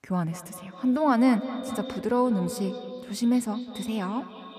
교환해서 드세요. 한동안은 진짜 부드러운 음식 조심해서 드세요.